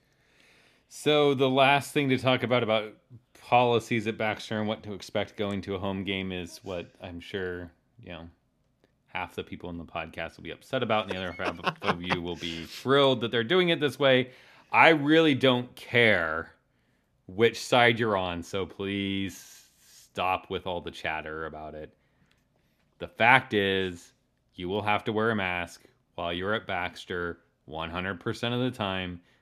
So the last thing to talk about about policies at Baxter and what to expect going to a home game is what I'm sure, you know, half the people in the podcast will be upset about and the other half of you will be thrilled that they're doing it this way. I really don't care which side you're on, so please stop with all the chatter about it. The fact is, you will have to wear a mask while you're at Baxter 100% of the time.